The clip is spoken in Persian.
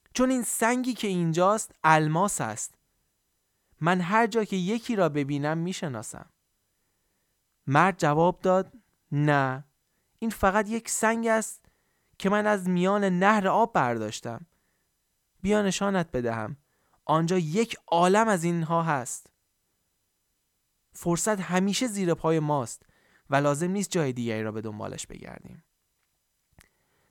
چون این سنگی که اینجاست الماس است من هر جا که یکی را ببینم می شناسم. مرد جواب داد نه این فقط یک سنگ است که من از میان نهر آب برداشتم بیا نشانت بدهم آنجا یک عالم از اینها هست فرصت همیشه زیر پای ماست و لازم نیست جای دیگری را به دنبالش بگردیم